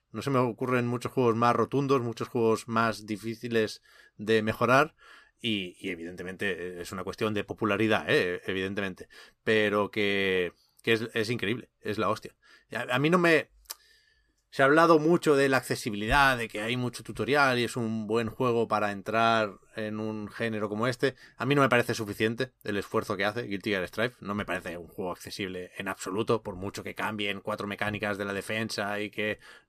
No se me ocurren muchos juegos más rotundos, muchos juegos más difíciles de mejorar... Y, y evidentemente es una cuestión de popularidad, ¿eh? evidentemente. Pero que, que es, es increíble, es la hostia. A, a mí no me. Se ha hablado mucho de la accesibilidad, de que hay mucho tutorial y es un buen juego para entrar en un género como este. A mí no me parece suficiente el esfuerzo que hace Guilty Tiger Strife. No me parece un juego accesible en absoluto, por mucho que cambien cuatro mecánicas de la defensa y que